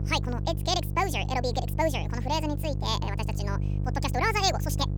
exposure exposure exposure good good good good would of be be こののののののフレーーーーズについてて私たたちのポッドドキキャスト裏裏技技英英語語そし